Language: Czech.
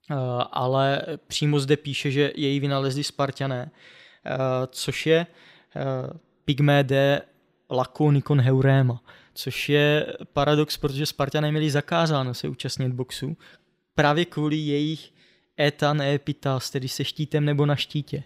ale přímo zde píše, že jej vynalezli Sparťané, e, což je e, Pigmede Laco nikon Heuréma, což je paradox, protože Spartané měli zakázáno se účastnit boxu právě kvůli jejich etan epitas, tedy se štítem nebo na štítě.